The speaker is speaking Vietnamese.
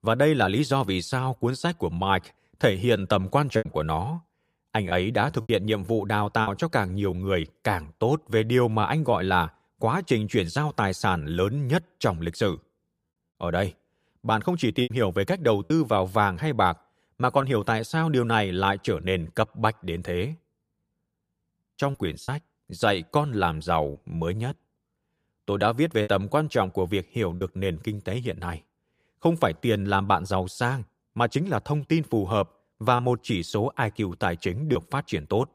Và đây là lý do vì sao cuốn sách của Mike thể hiện tầm quan trọng của nó. Anh ấy đã thực hiện nhiệm vụ đào tạo cho càng nhiều người càng tốt về điều mà anh gọi là quá trình chuyển giao tài sản lớn nhất trong lịch sử. Ở đây bạn không chỉ tìm hiểu về cách đầu tư vào vàng hay bạc, mà còn hiểu tại sao điều này lại trở nên cấp bách đến thế. Trong quyển sách Dạy con làm giàu mới nhất, tôi đã viết về tầm quan trọng của việc hiểu được nền kinh tế hiện nay. Không phải tiền làm bạn giàu sang, mà chính là thông tin phù hợp và một chỉ số IQ tài chính được phát triển tốt.